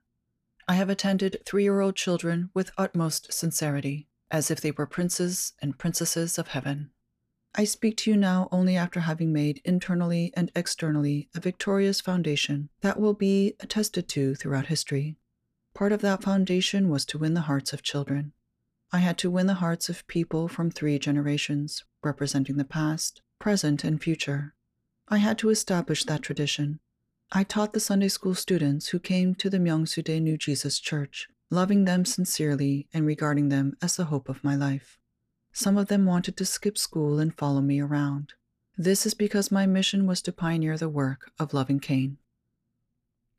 I have attended three year old children with utmost sincerity. As if they were princes and princesses of heaven. I speak to you now only after having made internally and externally a victorious foundation that will be attested to throughout history. Part of that foundation was to win the hearts of children. I had to win the hearts of people from three generations, representing the past, present, and future. I had to establish that tradition. I taught the Sunday school students who came to the Myeongsu New Jesus Church loving them sincerely and regarding them as the hope of my life some of them wanted to skip school and follow me around this is because my mission was to pioneer the work of loving cain.